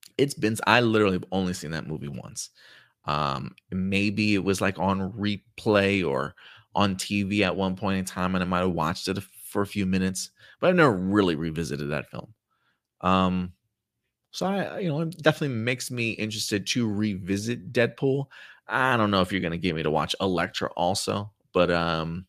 It's been I literally have only seen that movie once. Um maybe it was like on replay or on TV at one point in time, and I might have watched it a for a few minutes, but I've never really revisited that film. Um, so I you know, it definitely makes me interested to revisit Deadpool. I don't know if you're gonna get me to watch Electra also, but um,